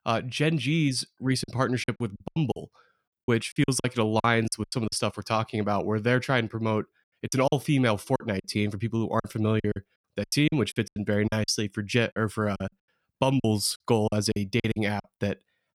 uh Gen G's recent partnership with Bumble, which feels like it aligns with some of the stuff we're talking about. Where they're trying to promote. It's an all female Fortnite team for people who aren't familiar with that team, which fits in very nicely for Jet or for a. Uh, Bumble's goal as a dating app that